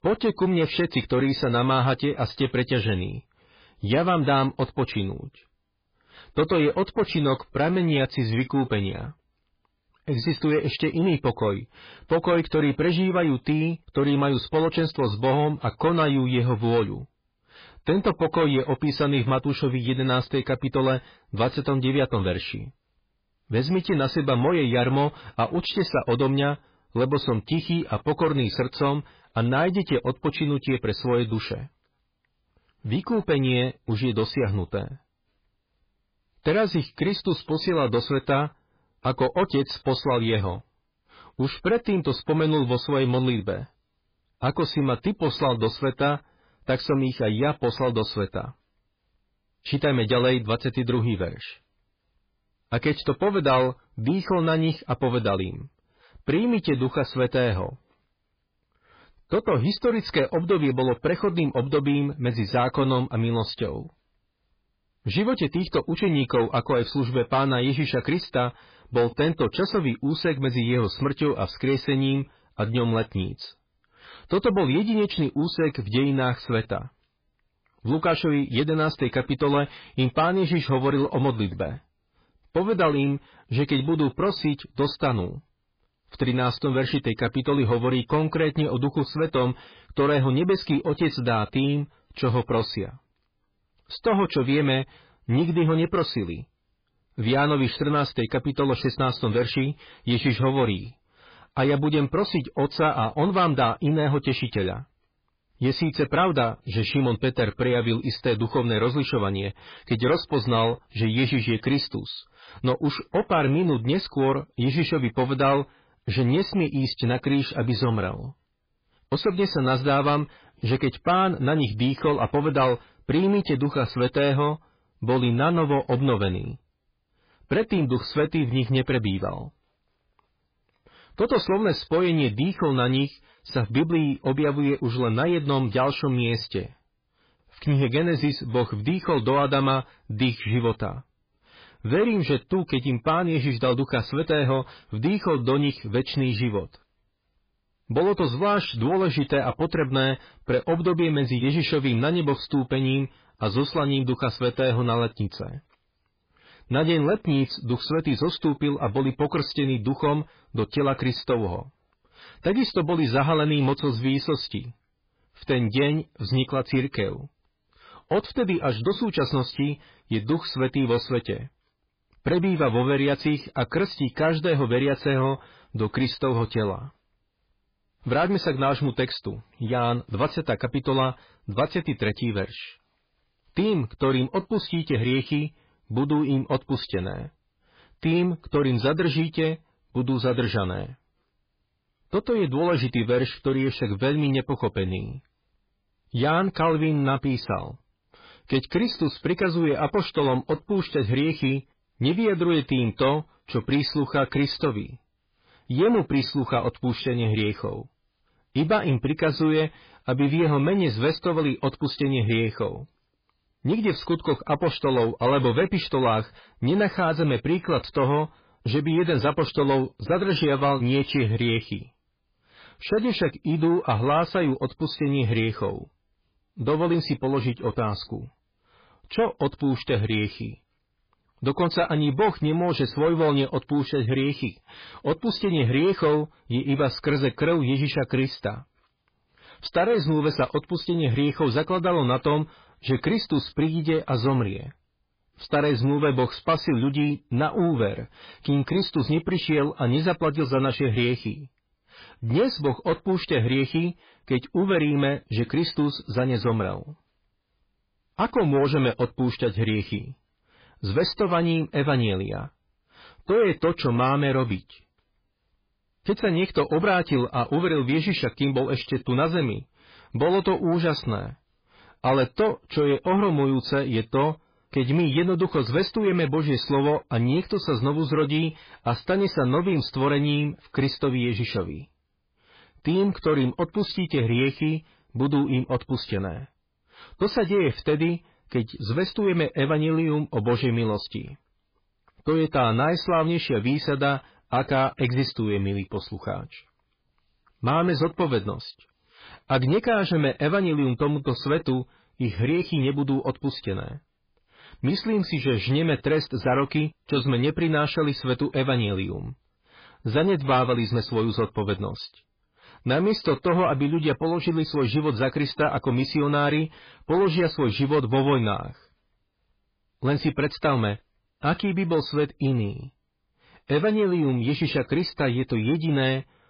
Poďte ku mne všetci, ktorí sa namáhate a ste preťažení. Ja vám dám odpočinúť. Toto je odpočinok prameniaci z vykúpenia. Existuje ešte iný pokoj pokoj, ktorý prežívajú tí, ktorí majú spoločenstvo s Bohom a konajú jeho vôľu. Tento pokoj je opísaný v Matúšovi 11. kapitole 29. verši. Vezmite na seba moje jarmo a učte sa odo mňa, lebo som tichý a pokorný srdcom a nájdete odpočinutie pre svoje duše. Vykúpenie už je dosiahnuté. Teraz ich Kristus posiela do sveta ako otec poslal jeho. Už predtým to spomenul vo svojej modlitbe. Ako si ma ty poslal do sveta, tak som ich aj ja poslal do sveta. Čítajme ďalej 22. verš. A keď to povedal, dýchol na nich a povedal im. Príjmite ducha svetého. Toto historické obdobie bolo prechodným obdobím medzi zákonom a milosťou. V živote týchto učeníkov, ako aj v službe pána Ježiša Krista, bol tento časový úsek medzi jeho smrťou a vzkriesením a dňom letníc. Toto bol jedinečný úsek v dejinách sveta. V Lukášovi 11. kapitole im pán Ježiš hovoril o modlitbe. Povedal im, že keď budú prosiť, dostanú. V 13. veršitej kapitoly hovorí konkrétne o duchu svetom, ktorého nebeský Otec dá tým, čo ho prosia. Z toho, čo vieme, nikdy ho neprosili. V Jánovi 14. kapitolo 16. verši Ježiš hovorí A ja budem prosiť oca a on vám dá iného tešiteľa. Je síce pravda, že Šimon Peter prejavil isté duchovné rozlišovanie, keď rozpoznal, že Ježiš je Kristus. No už o pár minút neskôr Ježišovi povedal, že nesmie ísť na kríž, aby zomrel. Osobne sa nazdávam, že keď pán na nich dýchol a povedal príjmite ducha svetého, boli nanovo obnovení, Predtým Duch Svetý v nich neprebýval. Toto slovné spojenie dýchol na nich sa v Biblii objavuje už len na jednom ďalšom mieste. V knihe Genesis Boh vdýchol do Adama dých života. Verím, že tu, keď im pán Ježiš dal Ducha Svetého, vdýchol do nich väčší život. Bolo to zvlášť dôležité a potrebné pre obdobie medzi Ježišovým na nebo vstúpením a zoslaním Ducha Svetého na letnice. Na deň letníc Duch Svetý zostúpil a boli pokrstení duchom do tela Kristovho. Takisto boli zahalení moco z výsosti. V ten deň vznikla církev. Odvtedy až do súčasnosti je Duch Svetý vo svete. Prebýva vo veriacich a krstí každého veriaceho do Kristovho tela. Vráťme sa k nášmu textu, Ján 20. kapitola, 23. verš. Tým, ktorým odpustíte hriechy, budú im odpustené. Tým, ktorým zadržíte, budú zadržané. Toto je dôležitý verš, ktorý je však veľmi nepochopený. Ján Kalvin napísal, keď Kristus prikazuje apoštolom odpúšťať hriechy, nevyjadruje tým to, čo príslucha Kristovi. Jemu príslucha odpúšťanie hriechov. Iba im prikazuje, aby v jeho mene zvestovali odpustenie hriechov. Nikde v skutkoch apoštolov alebo v epištolách nenachádzame príklad toho, že by jeden z apoštolov zadržiaval niečie hriechy. Všade však idú a hlásajú odpustenie hriechov. Dovolím si položiť otázku. Čo odpúšťa hriechy? Dokonca ani Boh nemôže svojvolne odpúšťať hriechy. Odpustenie hriechov je iba skrze krv Ježiša Krista. V starej zmluve sa odpustenie hriechov zakladalo na tom, že Kristus príde a zomrie. V starej zmluve Boh spasil ľudí na úver, kým Kristus neprišiel a nezaplatil za naše hriechy. Dnes Boh odpúšťa hriechy, keď uveríme, že Kristus za ne zomrel. Ako môžeme odpúšťať hriechy? Zvestovaním Evanielia. To je to, čo máme robiť. Keď sa niekto obrátil a uveril Ježiša, kým bol ešte tu na zemi, bolo to úžasné, ale to, čo je ohromujúce, je to, keď my jednoducho zvestujeme Božie slovo a niekto sa znovu zrodí a stane sa novým stvorením v Kristovi Ježišovi. Tým, ktorým odpustíte hriechy, budú im odpustené. To sa deje vtedy, keď zvestujeme evanilium o Božej milosti. To je tá najslávnejšia výsada, aká existuje, milý poslucháč. Máme zodpovednosť, ak nekážeme evanilium tomuto svetu, ich hriechy nebudú odpustené. Myslím si, že žneme trest za roky, čo sme neprinášali svetu evanilium. Zanedbávali sme svoju zodpovednosť. Namiesto toho, aby ľudia položili svoj život za Krista ako misionári, položia svoj život vo vojnách. Len si predstavme, aký by bol svet iný. Evangelium Ježiša Krista je to jediné,